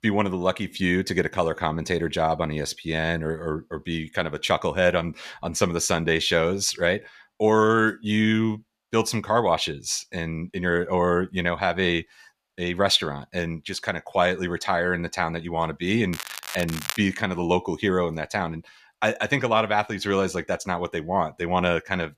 be one of the lucky few to get a color commentator job on ESPN, or or, or be kind of a chucklehead on on some of the Sunday shows, right? Or you build some car washes and in, in your, or you know, have a a restaurant and just kind of quietly retire in the town that you want to be and and be kind of the local hero in that town and i think a lot of athletes realize like that's not what they want they want to kind of